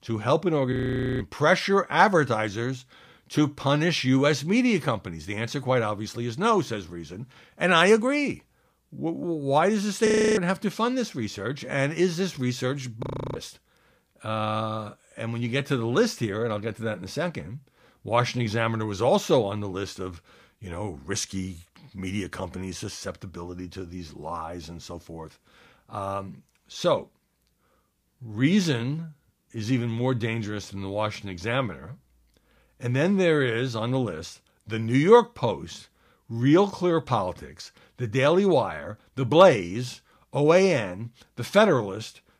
to help an organization pressure advertisers to punish US media companies? The answer, quite obviously, is no, says Reason, and I agree why does the state department have to fund this research and is this research biased uh, and when you get to the list here and i'll get to that in a second washington examiner was also on the list of you know risky media companies susceptibility to these lies and so forth um, so reason is even more dangerous than the washington examiner and then there is on the list the new york post Real Clear Politics, The Daily Wire, The Blaze, OAN, The Federalist,